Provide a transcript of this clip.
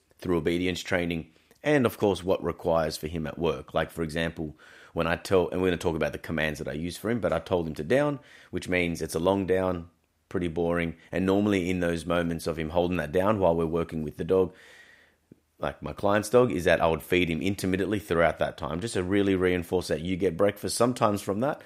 through obedience training and of course what requires for him at work. Like for example when I tell and we're gonna talk about the commands that I use for him but I told him to down, which means it's a long down, pretty boring. And normally in those moments of him holding that down while we're working with the dog like my client's dog is that I would feed him intermittently throughout that time. Just to really reinforce that you get breakfast sometimes from that,